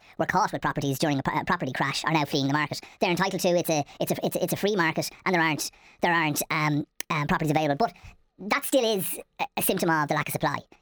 were caught with properties during a property crash. Are now fleeing the market. They're entitled to it's a it's a it's a, it's a free market, and there aren't there aren't um, um, properties available. But that still is a, a symptom of the lack of supply.